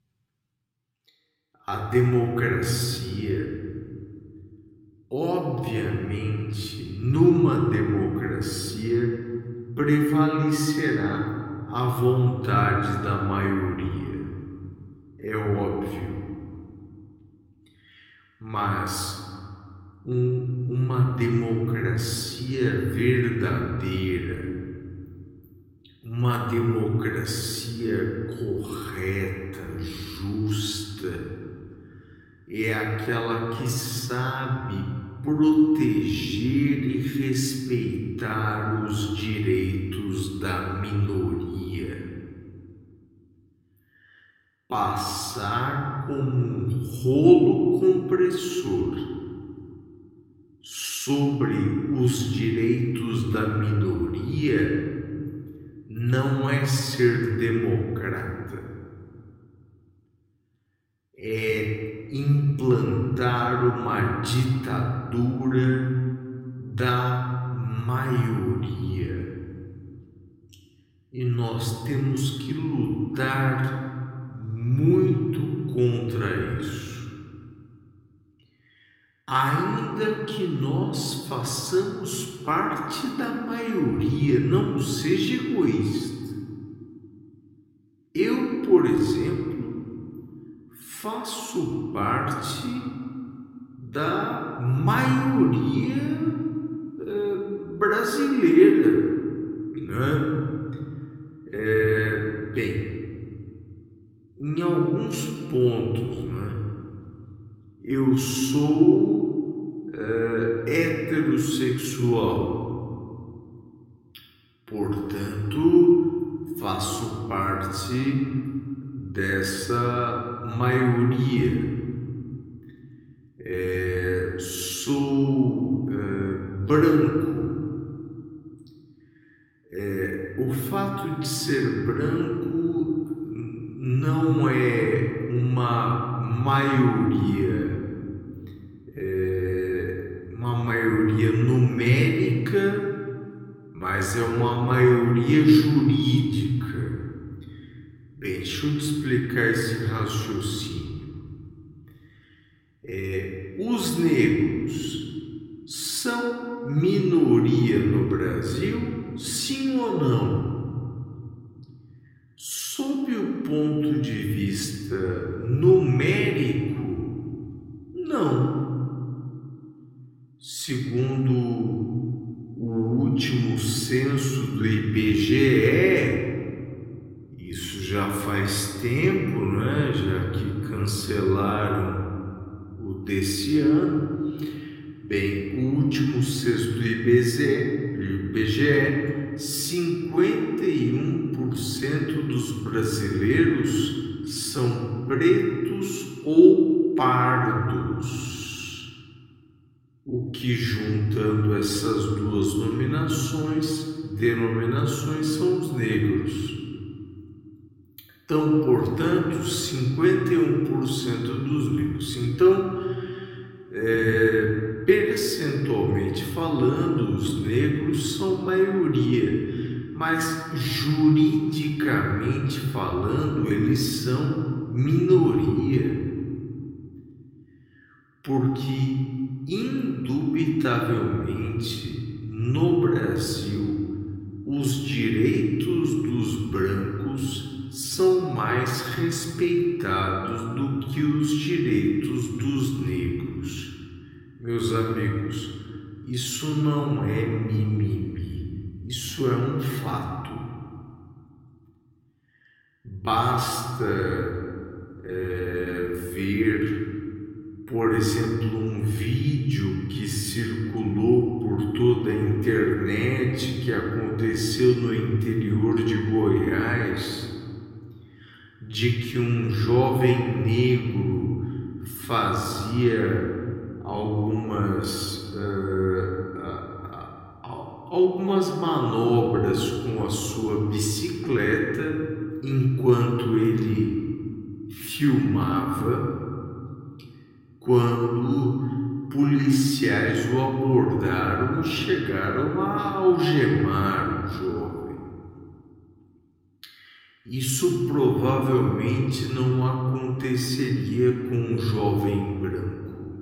a democracia, obviamente numa democracia prevalecerá a vontade da maioria. É óbvio. Mas um, uma democracia verdadeira, uma democracia correta, justa, é aquela que sabe proteger e respeitar os direitos da minoria. Passar como um rolo compressor sobre os direitos da minoria não é ser democrata, é implantar uma ditadura da maioria. E nós temos que lutar muito contra isso. Ainda que nós façamos parte da maioria, não seja egoísta. Eu, por exemplo, faço parte da maioria eh, brasileira. Né? É, bem, em alguns pontos, né? eu sou eh, heterossexual, portanto, faço parte dessa maioria. É, sou eh, branco. É, o fato de ser branco não é uma maioria. É uma maioria numérica, mas é uma maioria jurídica. Bem, deixa eu te explicar esse raciocínio. É, os negros são minoria no Brasil? Sim ou não? Sob o ponto de vista numérico, não. Segundo o último censo do IBGE, isso já faz tempo, né, já que cancelaram o desse ano... Bem, o último cesto do IBGE: 51% dos brasileiros são pretos ou pardos, o que juntando essas duas denominações são os negros. Então, portanto, 51% dos negros. Então, é, percentualmente falando, os negros são maioria, mas juridicamente falando, eles são minoria. Porque, indubitavelmente, no Brasil, os direitos dos brancos são mais respeitados do que os direitos dos negros meus amigos isso não é mimimi isso é um fato basta eh, ver por exemplo um vídeo que circulou por toda a internet que aconteceu no interior de Goiás de que um jovem negro fazia algumas uh, uh, uh, uh, algumas manobras com a sua bicicleta enquanto ele filmava quando policiais o abordaram e chegaram a algemar o jovem isso provavelmente não aconteceria com um jovem branco